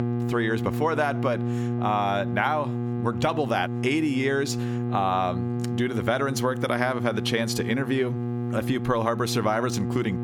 three years before that. But uh, now we're double that 80 years. Um, due to the veterans' work that I have, I've had the chance to interview a few pearl harbor survivors including